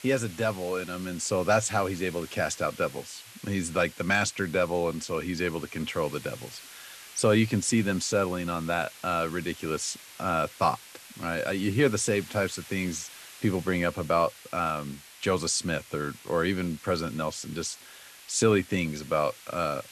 he has a devil in him. And so that's how he's able to cast out devils. He's like the master devil. And so he's able to control the devils. So you can see them settling on that uh, ridiculous uh, thought, right? You hear the same types of things people bring up about um, Joseph Smith or or even President Nelson—just silly things about